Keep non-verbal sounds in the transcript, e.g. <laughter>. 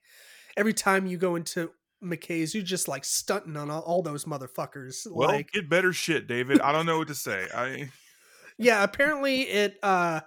every time you go into McKay's, you're just like stunting on all, all those motherfuckers. Well, like, get better shit, David. <laughs> I don't know what to say. I <laughs> yeah. Apparently, it